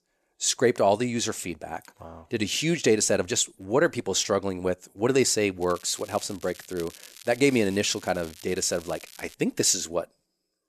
scraped all the user feedback, wow. did a huge data set of just what are people struggling with, what do they say works, what helps them break through. That gave me an initial kind of data set of like I think this is what